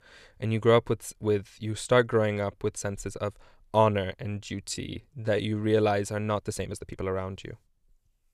and you grow up with with you start growing up with senses of, Honor and duty that you realize are not the same as the people around you.